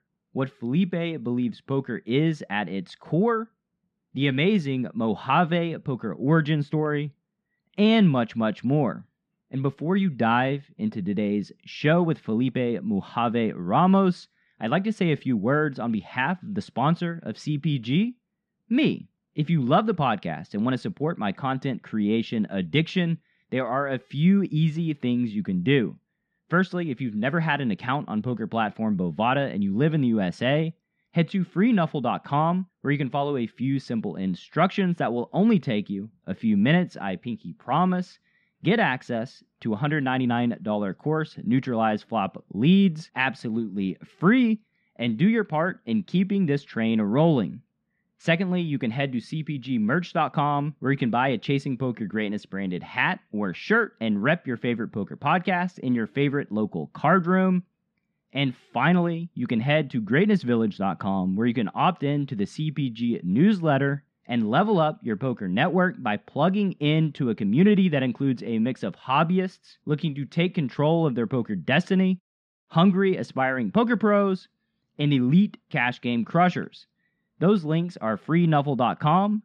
What Felipe believes poker is at its core, the amazing Mojave poker origin story, and much, much more. And before you dive into today's show with Felipe Mojave Ramos, I'd like to say a few words on behalf of the sponsor of CPG, me. If you love the podcast and want to support my content creation addiction, there are a few easy things you can do. Firstly, if you've never had an account on poker platform Bovada and you live in the USA, head to freenuffle.com where you can follow a few simple instructions that will only take you a few minutes, I pinky promise. Get access to $199 course, Neutralize Flop Leads, absolutely free, and do your part in keeping this train rolling. Secondly, you can head to CPGmerch.com where you can buy a Chasing Poker Greatness branded hat or shirt and rep your favorite poker podcast in your favorite local card room. And finally, you can head to GreatnessVillage.com where you can opt in to the CPG newsletter and level up your poker network by plugging into a community that includes a mix of hobbyists looking to take control of their poker destiny, hungry aspiring poker pros, and elite cash game crushers. Those links are freenovel.com,